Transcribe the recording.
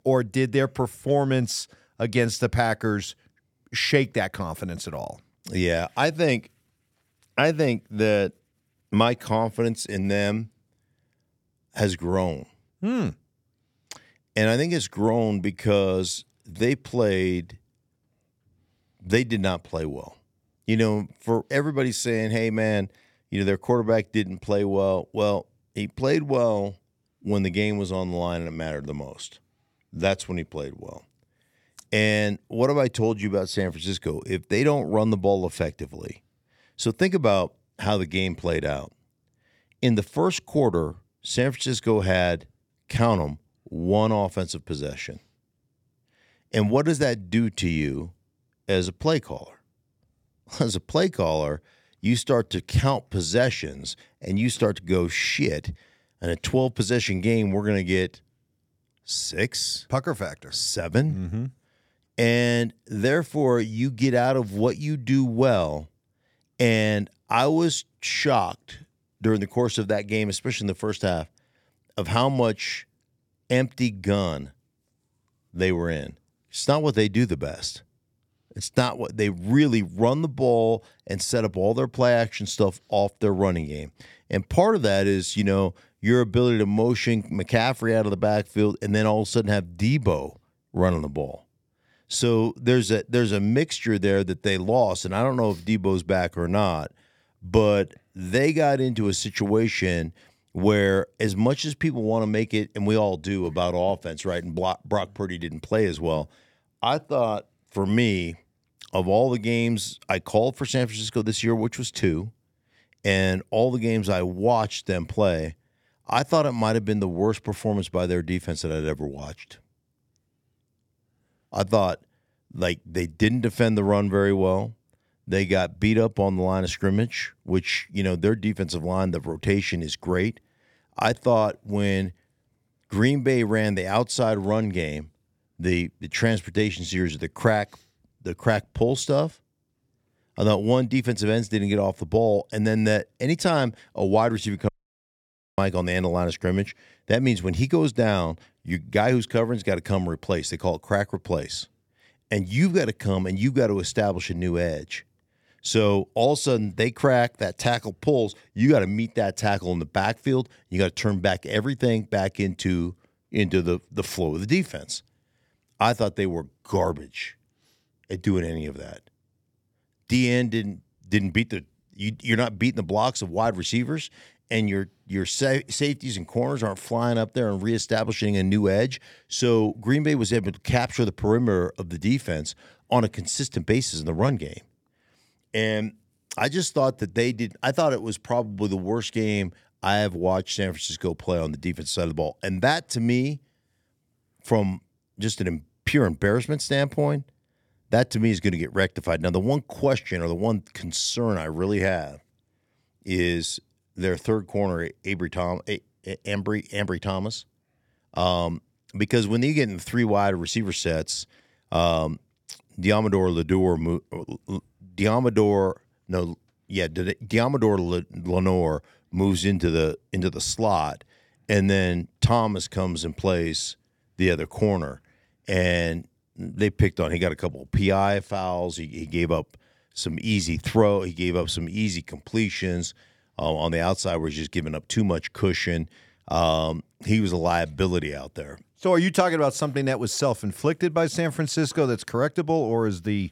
or did their performance against the packers shake that confidence at all yeah i think i think that my confidence in them has grown hmm. and i think it's grown because they played they did not play well you know for everybody saying hey man you know their quarterback didn't play well. Well, he played well when the game was on the line and it mattered the most. That's when he played well. And what have I told you about San Francisco? If they don't run the ball effectively, so think about how the game played out. In the first quarter, San Francisco had count them one offensive possession. And what does that do to you as a play caller? As a play caller you start to count possessions and you start to go shit and a 12 possession game we're going to get six pucker factor seven mm-hmm. and therefore you get out of what you do well and i was shocked during the course of that game especially in the first half of how much empty gun they were in it's not what they do the best it's not what they really run the ball and set up all their play action stuff off their running game, and part of that is you know your ability to motion McCaffrey out of the backfield and then all of a sudden have Debo running the ball. So there's a there's a mixture there that they lost, and I don't know if Debo's back or not, but they got into a situation where as much as people want to make it and we all do about offense, right? And Brock Purdy didn't play as well. I thought for me. Of all the games I called for San Francisco this year, which was two, and all the games I watched them play, I thought it might have been the worst performance by their defense that I'd ever watched. I thought like they didn't defend the run very well. They got beat up on the line of scrimmage, which, you know, their defensive line, the rotation is great. I thought when Green Bay ran the outside run game, the the transportation series of the crack The crack pull stuff. I thought one defensive ends didn't get off the ball, and then that anytime a wide receiver comes Mike on the end of line of scrimmage, that means when he goes down, your guy who's covering's got to come replace. They call it crack replace, and you've got to come and you've got to establish a new edge. So all of a sudden they crack that tackle pulls. You got to meet that tackle in the backfield. You got to turn back everything back into into the the flow of the defense. I thought they were garbage. At doing any of that, DN didn't didn't beat the you, you're not beating the blocks of wide receivers, and your your saf- safeties and corners aren't flying up there and reestablishing a new edge. So Green Bay was able to capture the perimeter of the defense on a consistent basis in the run game, and I just thought that they did. I thought it was probably the worst game I have watched San Francisco play on the defense side of the ball, and that to me, from just an Im- pure embarrassment standpoint. That to me is going to get rectified. Now, the one question or the one concern I really have is their third corner, Ambry Thomas, um, because when they get in the three wide receiver sets, um, Diamador no, yeah, De- De, Le- Lenore moves into the into the slot, and then Thomas comes and plays the other corner, and they picked on he got a couple of pi fouls he, he gave up some easy throw he gave up some easy completions um, on the outside was just giving up too much cushion um, he was a liability out there so are you talking about something that was self-inflicted by san francisco that's correctable or is the